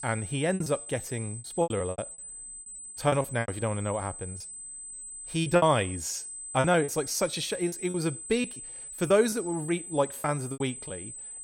and he ends up getting spoiler alert turn off now if you don't want to know what happens he dies i know it's like such a sh- it's, it was a big for those that were re- like fans of the weekly